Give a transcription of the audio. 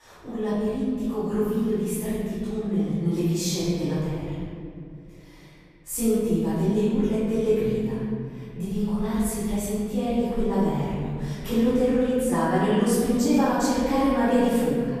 un labirintico groviglio di stretti tunnel nelle viscere della terra. Sentiva delle urla e delle grida. Di vincolarsi tra i sentieri di quell'averno che lo terrorizzavano e lo spingevano a cercare una via di fuga.